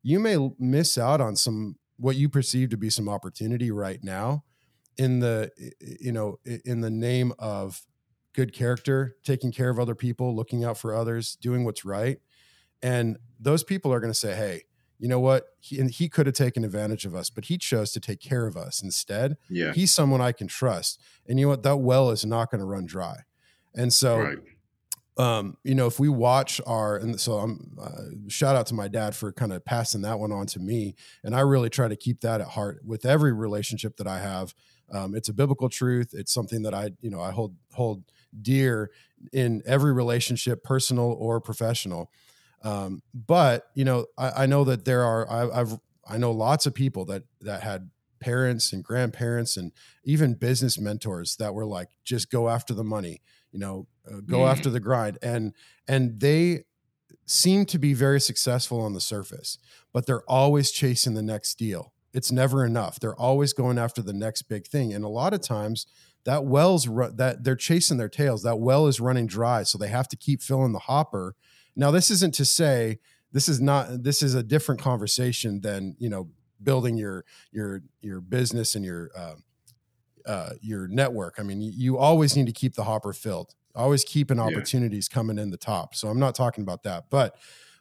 you may miss out on some what you perceive to be some opportunity right now. In the you know in the name of good character, taking care of other people, looking out for others, doing what's right, and those people are going to say, "Hey, you know what? He and he could have taken advantage of us, but he chose to take care of us instead. Yeah. He's someone I can trust, and you know what? That well is not going to run dry. And so." Right. Um, you know, if we watch our and so I'm uh, shout out to my dad for kind of passing that one on to me, and I really try to keep that at heart with every relationship that I have. Um, it's a biblical truth. It's something that I you know I hold hold dear in every relationship, personal or professional. Um, but you know, I, I know that there are I, I've I know lots of people that that had parents and grandparents and even business mentors that were like just go after the money. You know, uh, go yeah. after the grind, and and they seem to be very successful on the surface, but they're always chasing the next deal. It's never enough. They're always going after the next big thing, and a lot of times that well's ru- that they're chasing their tails. That well is running dry, so they have to keep filling the hopper. Now, this isn't to say this is not this is a different conversation than you know building your your your business and your. Uh, uh, your network i mean you always need to keep the hopper filled always keeping yeah. opportunities coming in the top so i'm not talking about that but